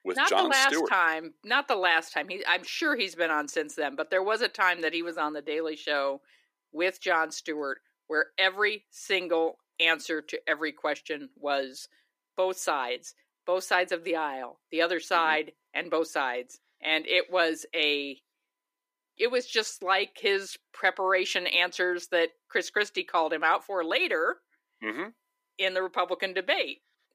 with not John the last Stewart. time. Not the last time. He, I'm sure he's been on since then, but there was a time that he was on The Daily Show with Jon Stewart where every single answer to every question was both sides, both sides of the aisle, the other side mm-hmm. and both sides. And it was a it was just like his preparation answers that Chris Christie called him out for later mm-hmm. in the Republican debate.